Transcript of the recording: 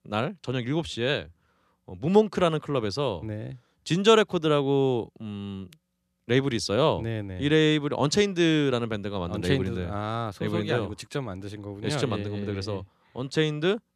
날 저녁 7시에 어, 무몽크라는 클럽에서 네. 진저 레코드라고 음, 레이블이 있어요. 네네. 이 레이블이 언체인드라는 밴드가 만든 레이블인데요. 소속이 고 직접 만드신 거군요? 네, 직접 만든 건데 예, 예. 그래서 언체인드,